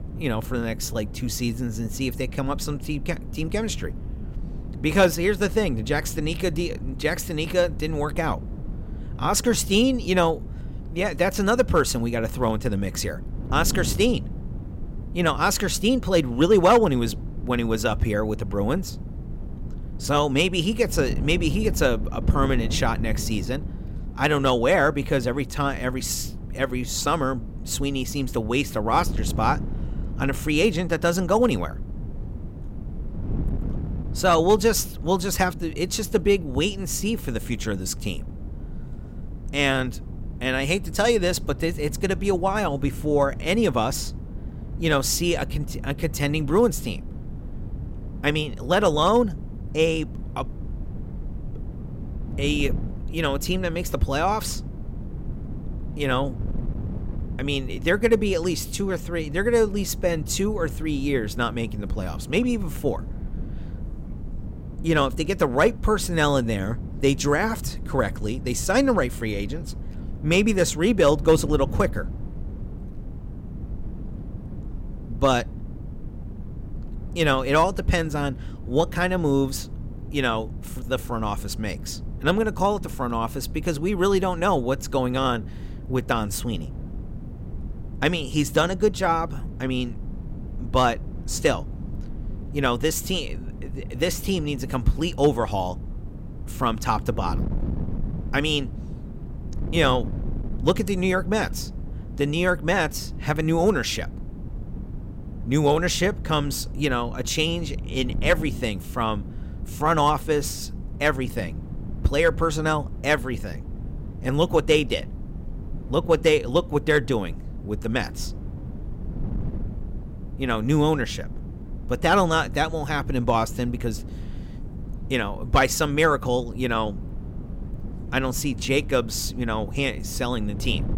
You know for the next like two seasons and see if they come up some team, team chemistry because here's the thing the jack, stanica, jack stanica didn't work out oscar steen you know yeah that's another person we got to throw into the mix here oscar steen you know oscar steen played really well when he was when he was up here with the bruins so maybe he gets a maybe he gets a, a permanent shot next season i don't know where because every time every every summer sweeney seems to waste a roster spot on a free agent that doesn't go anywhere so we'll just we'll just have to. It's just a big wait and see for the future of this team. And and I hate to tell you this, but it's going to be a while before any of us, you know, see a, cont- a contending Bruins team. I mean, let alone a, a a you know a team that makes the playoffs. You know, I mean, they're going to be at least two or three. They're going to at least spend two or three years not making the playoffs. Maybe even four. You know, if they get the right personnel in there, they draft correctly, they sign the right free agents, maybe this rebuild goes a little quicker. But, you know, it all depends on what kind of moves, you know, the front office makes. And I'm going to call it the front office because we really don't know what's going on with Don Sweeney. I mean, he's done a good job. I mean, but still you know this team this team needs a complete overhaul from top to bottom i mean you know look at the new york mets the new york mets have a new ownership new ownership comes you know a change in everything from front office everything player personnel everything and look what they did look what they look what they're doing with the mets you know new ownership but that'll not that won't happen in Boston because, you know, by some miracle, you know, I don't see Jacobs, you know, ha- selling the team.